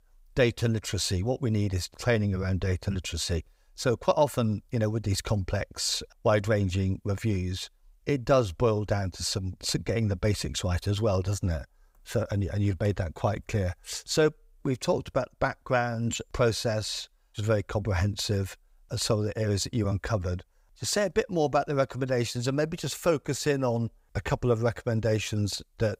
data literacy what we need is training around data literacy. So, quite often, you know, with these complex, wide ranging reviews, it does boil down to some, some getting the basics right as well, doesn't it? So, and, and you've made that quite clear. So, we've talked about background process. Very comprehensive and some of the areas that you uncovered, just say a bit more about the recommendations, and maybe just focus in on a couple of recommendations that